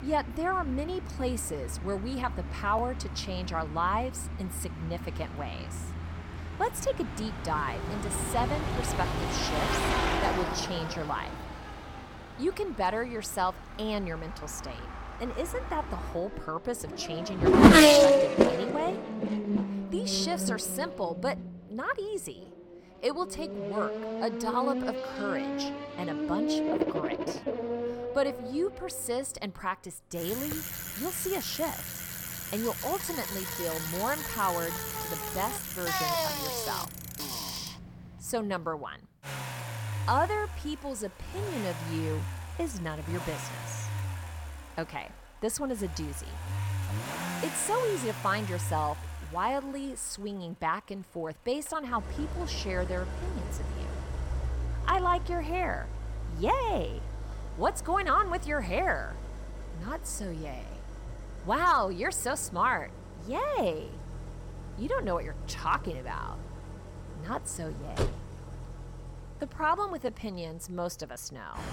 Yet there are many places where we have the power to change our lives in significant ways. Let's take a deep dive into 7 perspective shifts that will change your life. You can better yourself and your mental state. And isn't that the whole purpose of changing your life perspective anyway? These shifts are simple, but not easy. It will take work, a dollop of courage, and a bunch of grit. But if you persist and practice daily, you'll see a shift, and you'll ultimately feel more empowered to the best version of yourself. So, number one. Other people's opinion of you is none of your business. Okay, this one is a doozy. It's so easy to find yourself wildly swinging back and forth based on how people share their opinions of you. I like your hair. Yay. What's going on with your hair? Not so yay. Wow, you're so smart. Yay. You don't know what you're talking about. Not so yay. The problem with opinions, most of us know,